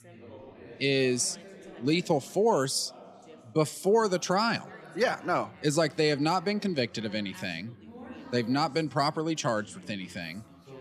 is lethal force before the trial yeah no it's like they have not been convicted of anything they've not been properly charged with anything